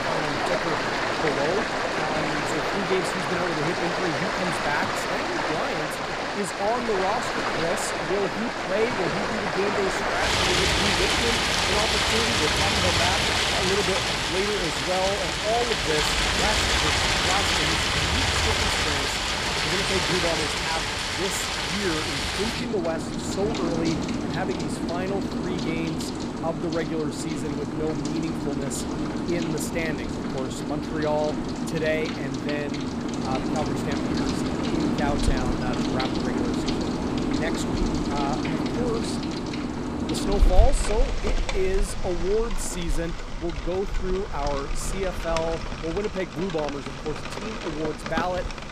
find on the ticker below. Um, so, three games he's been out with a hip injury. He comes back. Stanley Bryant is on the roster, Chris. Will he play? Will he be the game day scratch? Will they give Drew Richmond an opportunity? We'll talk about that a little bit later as well. And all of this rest versus rust and this unique circumstance the Winnipeg Blue Bombers have this year in clinching the West so early and having these final three games of the regular season with no meaningfulness in the standings. Of course, Montreal. Today and then uh, the Calgary Stampeders in Cowtown uh, to wrap the regular season next week. Uh, and of course, the snow falls. So it is awards season. We'll go through our CFL, well, Winnipeg Blue Bombers, of course, team awards ballot.